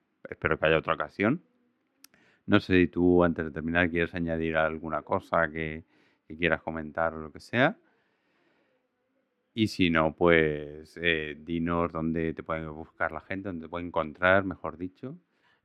espero que haya otra ocasión. No sé si tú, antes de terminar, quieres añadir alguna cosa que, que quieras comentar o lo que sea. Y si no, pues eh, dinos dónde te pueden buscar la gente, dónde te pueden encontrar, mejor dicho.